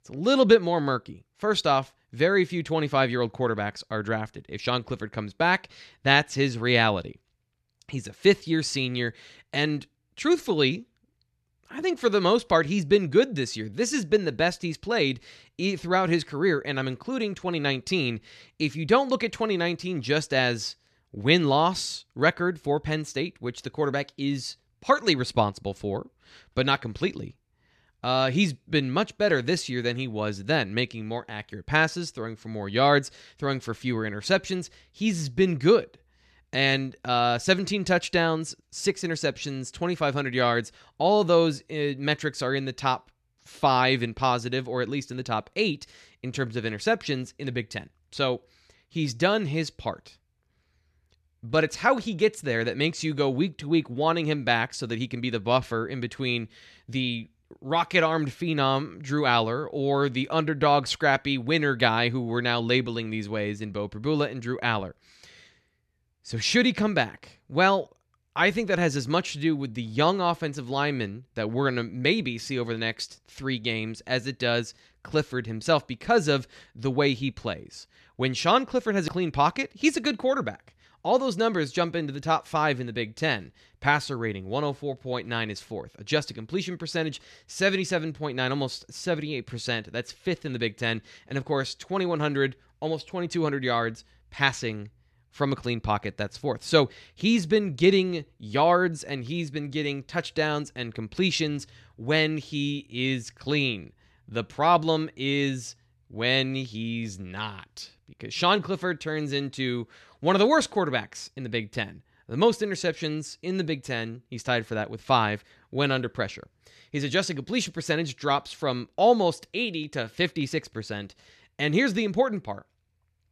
a little bit more murky. First off, very few 25 year old quarterbacks are drafted. If Sean Clifford comes back, that's his reality. He's a fifth year senior, and truthfully, i think for the most part he's been good this year this has been the best he's played throughout his career and i'm including 2019 if you don't look at 2019 just as win-loss record for penn state which the quarterback is partly responsible for but not completely uh, he's been much better this year than he was then making more accurate passes throwing for more yards throwing for fewer interceptions he's been good and uh, 17 touchdowns, six interceptions, 2,500 yards. All of those uh, metrics are in the top five in positive, or at least in the top eight in terms of interceptions in the Big Ten. So he's done his part. But it's how he gets there that makes you go week to week wanting him back so that he can be the buffer in between the rocket armed phenom, Drew Aller, or the underdog scrappy winner guy who we're now labeling these ways in Bo Pribula and Drew Aller. So, should he come back? Well, I think that has as much to do with the young offensive lineman that we're going to maybe see over the next three games as it does Clifford himself because of the way he plays. When Sean Clifford has a clean pocket, he's a good quarterback. All those numbers jump into the top five in the Big Ten. Passer rating, 104.9 is fourth. Adjusted completion percentage, 77.9, almost 78%. That's fifth in the Big Ten. And of course, 2,100, almost 2,200 yards passing. From a clean pocket, that's fourth. So he's been getting yards and he's been getting touchdowns and completions when he is clean. The problem is when he's not, because Sean Clifford turns into one of the worst quarterbacks in the Big Ten. The most interceptions in the Big Ten, he's tied for that with five when under pressure. His adjusted completion percentage drops from almost 80 to 56%. And here's the important part